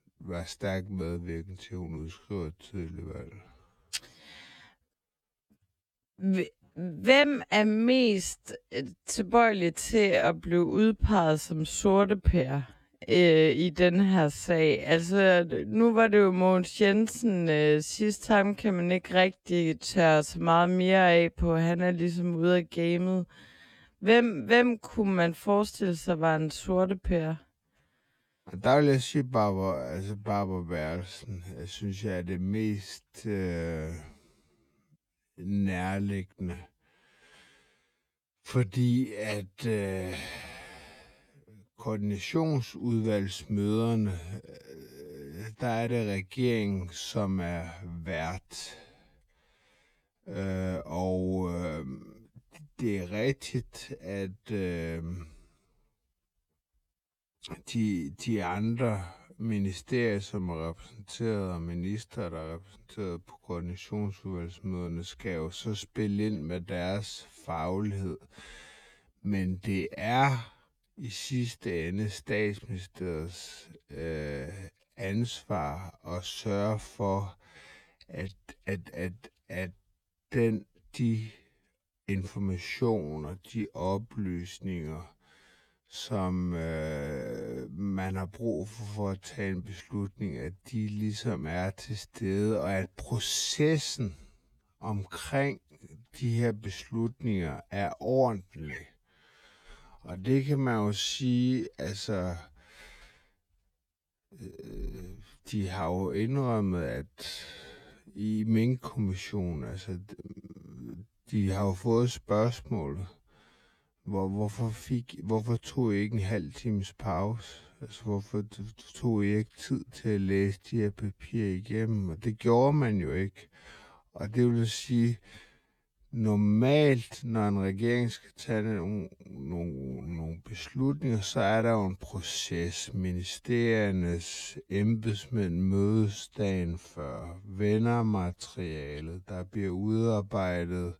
være stærkt medvirken til, at hun udskriver et tydeligt valg. Hvem er mest tilbøjelig til at blive udpeget som sorte sortepær øh, i den her sag? Altså, nu var det jo Mogens Jensen. Øh, sidste time kan man ikke rigtig tage så meget mere af på, at han er ligesom ude af gamet. Hvem, hvem kunne man forestille sig var en sorte pære? Der vil jeg sige at Barbara, altså Barbara Bærelsen. Jeg synes, jeg er det mest øh, nærliggende. Fordi at øh, koordinationsudvalgsmøderne, der er det regering, som er vært. Øh, og øh, det er rigtigt, at øh, de, de andre ministerier, som er repræsenteret, og ministerer, der er repræsenteret på koordinationsudvalgsmøderne, skal jo så spille ind med deres faglighed. Men det er i sidste ende statsministerens øh, ansvar at sørge for, at, at, at, at den, de informationer, de oplysninger, som øh, man har brug for for at tage en beslutning, at de ligesom er til stede, og at processen omkring de her beslutninger er ordentlig. Og det kan man jo sige, altså, øh, de har jo indrømmet, at i min kommission, altså, de har jo fået spørgsmålet. Hvorfor, fik, hvorfor tog I ikke en halv times pause? Altså hvorfor tog I ikke tid til at læse de her papirer igennem? Og det gjorde man jo ikke. Og det vil sige, normalt når en regering skal tage nogle, nogle, nogle beslutninger, så er der jo en proces. Ministeriernes embedsmænd mødes dagen før. Vennermaterialet, der bliver udarbejdet,